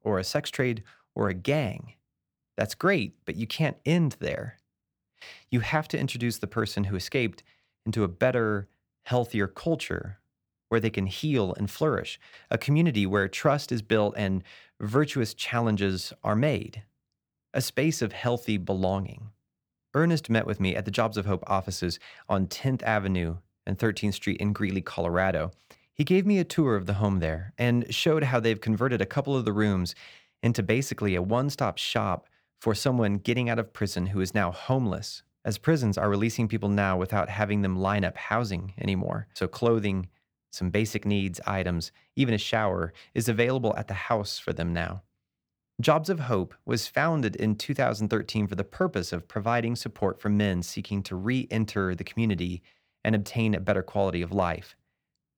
or a sex trade, or a gang, that's great, but you can't end there. You have to introduce the person who escaped into a better, healthier culture where they can heal and flourish, a community where trust is built and virtuous challenges are made, a space of healthy belonging. Ernest met with me at the Jobs of Hope offices on 10th Avenue and 13th Street in Greeley, Colorado. He gave me a tour of the home there and showed how they've converted a couple of the rooms into basically a one stop shop. For someone getting out of prison who is now homeless, as prisons are releasing people now without having them line up housing anymore. So, clothing, some basic needs items, even a shower is available at the house for them now. Jobs of Hope was founded in 2013 for the purpose of providing support for men seeking to re enter the community and obtain a better quality of life.